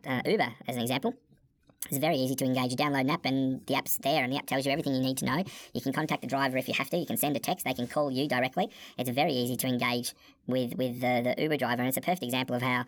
uh, Uber as an example. It's very easy to engage. You download an app and the app's there and the app tells you everything you need to know. You can contact the driver if you have to, you can send a text, they can call you directly. It's very easy to engage with with the, the Uber driver. And it's a perfect example of how